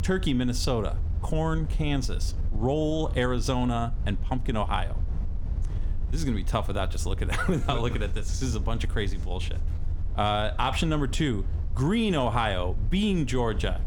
Turkey, Minnesota, Corn, Kansas, Roll, Arizona, and Pumpkin, Ohio. This is going to be tough without just looking at without looking at this. This is a bunch of crazy bullshit. Uh, option number two: Green, Ohio, Bean, Georgia,